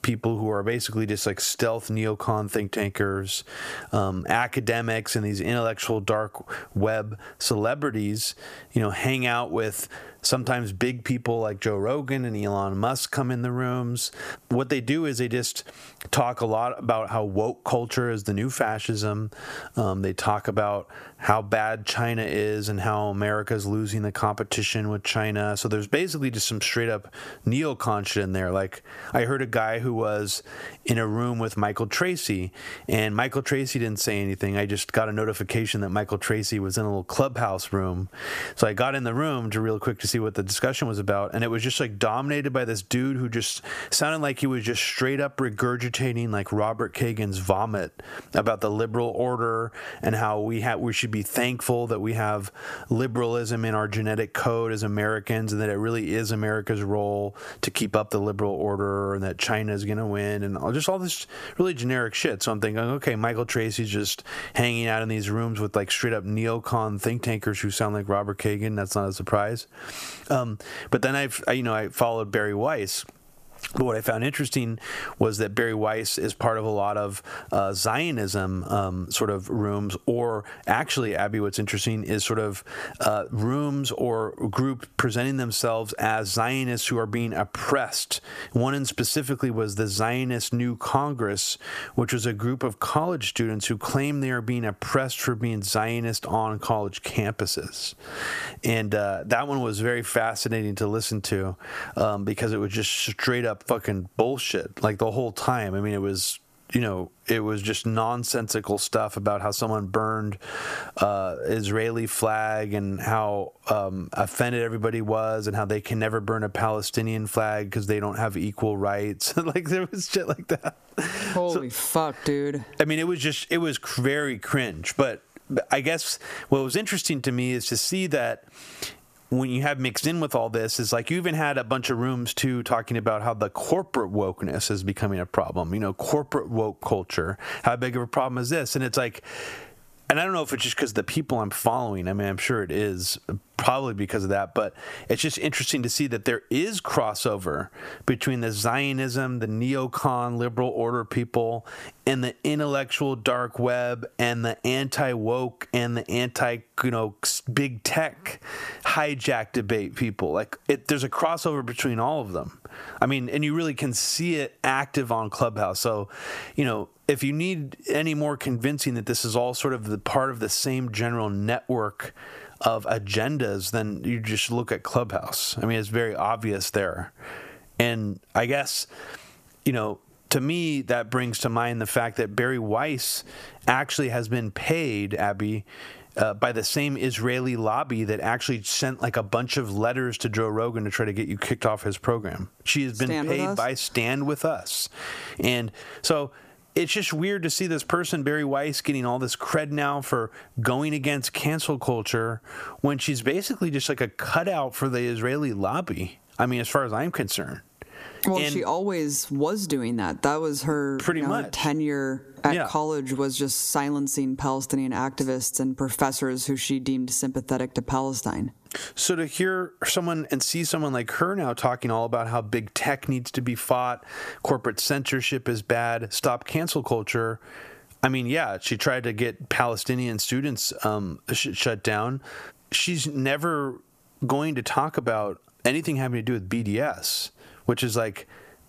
people who are basically just like stealth neocon think tankers, um, academics, and these intellectual dark web celebrities, you know, hang out with sometimes big people like Joe Rogan and Elon Musk come in the rooms. What they do is they just. Talk a lot about how woke culture is the new fascism. Um, they talk about how bad China is and how America's losing the competition with China. So there's basically just some straight up shit in there. Like I heard a guy who was in a room with Michael Tracy and michael tracy didn't say anything i just got a notification that michael tracy was in a little clubhouse room so i got in the room to real quick to see what the discussion was about and it was just like dominated by this dude who just sounded like he was just straight up regurgitating like robert kagan's vomit about the liberal order and how we have we should be thankful that we have Liberalism in our genetic code as Americans, and that it really is America's role to keep up the liberal order, and that China is going to win, and all, just all this really generic shit. So I'm thinking, okay, Michael Tracy's just hanging out in these rooms with like straight up neocon think tankers who sound like Robert Kagan. That's not a surprise. Um, but then I've, i you know, I followed Barry Weiss. But what I found interesting was that barry weiss is part of a lot of uh, zionism um, sort of rooms or actually abby what's interesting is sort of uh, rooms or group presenting themselves as zionists who are being oppressed one in specifically was the zionist new congress which was a group of college students who claim they are being oppressed for being zionist on college campuses and uh, that one was very fascinating to listen to um, because it was just straight up fucking bullshit. Like the whole time. I mean, it was, you know, it was just nonsensical stuff about how someone burned uh Israeli flag and how um, offended everybody was and how they can never burn a Palestinian flag because they don't have equal rights. like there was shit like that. Holy so, fuck, dude. I mean, it was just, it was very cringe. But I guess what was interesting to me is to see that when you have mixed in with all this, is like you even had a bunch of rooms too talking about how the corporate wokeness is becoming a problem, you know, corporate woke culture. How big of a problem is this? And it's like, and I don't know if it's just because the people I'm following, I mean I'm sure it is, probably because of that, but it's just interesting to see that there is crossover between the Zionism, the neocon liberal order people, and the intellectual dark web and the anti woke and the anti, you know, big tech. Hijack debate people like it. There's a crossover between all of them. I mean, and you really can see it active on Clubhouse. So, you know, if you need any more convincing that this is all sort of the part of the same general network of agendas, then you just look at Clubhouse. I mean, it's very obvious there. And I guess, you know, to me, that brings to mind the fact that Barry Weiss actually has been paid, Abby. Uh, By the same Israeli lobby that actually sent like a bunch of letters to Joe Rogan to try to get you kicked off his program. She has been paid by Stand With Us. And so it's just weird to see this person, Barry Weiss, getting all this cred now for going against cancel culture when she's basically just like a cutout for the Israeli lobby. I mean, as far as I'm concerned. Well, she always was doing that. That was her pretty much tenure at yeah. college was just silencing palestinian activists and professors who she deemed sympathetic to palestine. so to hear someone and see someone like her now talking all about how big tech needs to be fought, corporate censorship is bad, stop cancel culture, i mean, yeah, she tried to get palestinian students um, shut down. she's never going to talk about anything having to do with bds, which is like